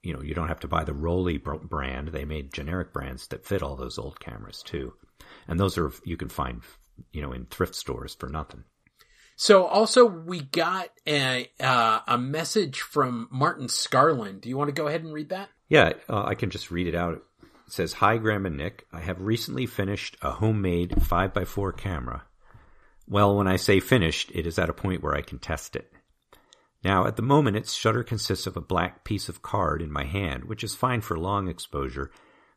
you know you don't have to buy the roly brand. They made generic brands that fit all those old cameras too, and those are you can find, you know, in thrift stores for nothing. So also, we got a uh, a message from Martin Scarland. Do you want to go ahead and read that? Yeah, uh, I can just read it out. It says, "Hi, Graham and Nick. I have recently finished a homemade five by four camera. Well, when I say finished, it is at a point where I can test it." Now at the moment, its shutter consists of a black piece of card in my hand, which is fine for long exposure,